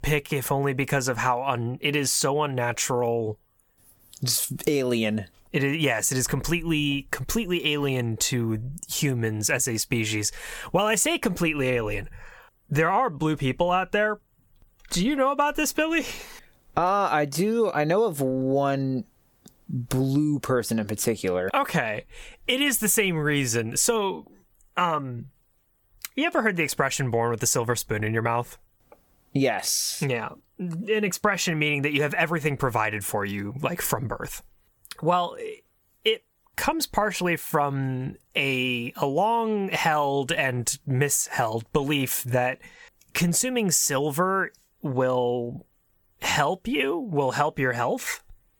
pick if only because of how un it is so unnatural it's alien it is yes, it is completely completely alien to humans as a species. well, I say completely alien, there are blue people out there, do you know about this, Billy uh, I do I know of one blue person in particular okay it is the same reason so um you ever heard the expression born with a silver spoon in your mouth yes yeah an expression meaning that you have everything provided for you like from birth well it comes partially from a a long held and misheld belief that consuming silver will help you will help your health